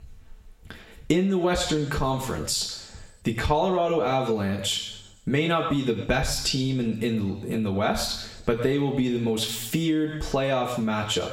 In the Western Conference, the Colorado Avalanche may not be the best team in, in, in the West, but they will be the most feared playoff